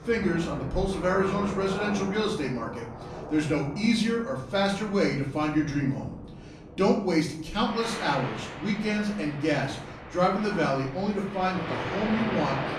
fingers on the pulse of Arizona's residential real estate market, there's no easier or faster way to find your dream home. Don't waste countless hours, weekends, and gas driving the valley only to find that the home you want